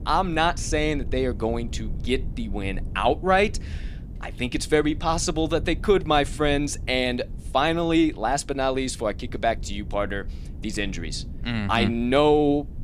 I'm not saying that they are going to get the win outright. I think it's very possible that they could, my friends. And finally, last but not least, before I kick it back to you, partner, these injuries. Mm-hmm. I know